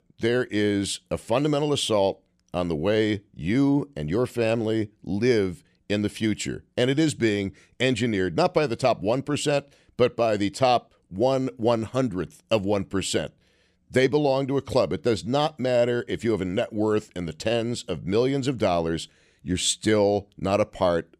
There is a fundamental assault on the way you and your family live. In the future. And it is being engineered, not by the top 1%, but by the top 1/100th of 1%. They belong to a club. It does not matter if you have a net worth in the tens of millions of dollars, you're still not a part